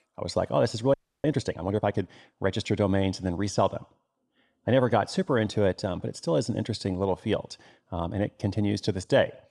I was like, oh, this is really interesting. I wonder if I could register domains and then resell them. I never got super into it, um, but it still is an interesting little field. Um, and it continues to this day.